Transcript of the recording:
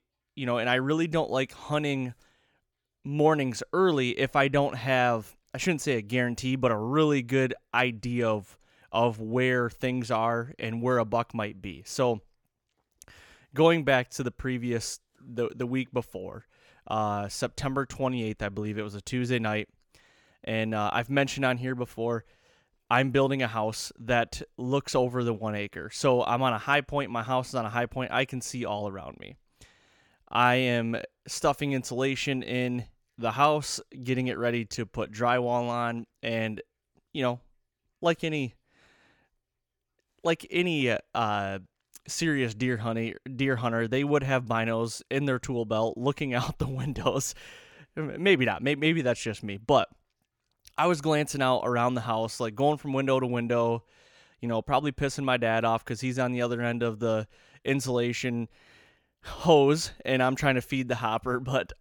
you know and i really don't like hunting mornings early if i don't have i shouldn't say a guarantee but a really good idea of of where things are and where a buck might be so going back to the previous the, the week before uh september 28th i believe it was a tuesday night and uh, i've mentioned on here before i'm building a house that looks over the one acre so i'm on a high point my house is on a high point i can see all around me i am stuffing insulation in the house getting it ready to put drywall on and you know like any like any uh serious deer honey deer hunter they would have binos in their tool belt looking out the windows maybe not maybe that's just me but i was glancing out around the house like going from window to window you know probably pissing my dad off because he's on the other end of the insulation hose and i'm trying to feed the hopper but